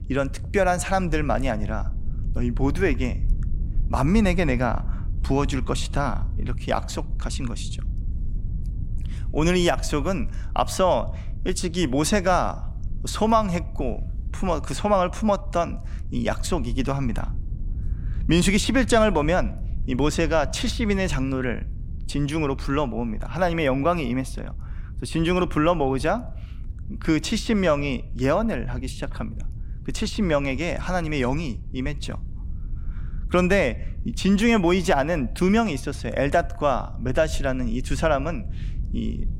이런 특별한 사람들만이 아니라 너희 모두에게, 만민에게 내가 부어줄 것이다. 이렇게 약속하신 것이죠. 오늘 이 약속은 앞서 일찍이 모세가 소망했고, 그 소망을 품었던 이 약속이기도 합니다. 민숙이 11장을 보면, 이 모세가 70인의 장로를 진중으로 불러 모읍니다. 하나님의 영광이 임했어요. 그래서 진중으로 불러 모으자 그 70명이 예언을 하기 시작합니다. 그 70명에게 하나님의 영이 임했죠. 그런데 이 진중에 모이지 않은 두 명이 있었어요. 엘닷과 메닷이라는 이두 사람은 이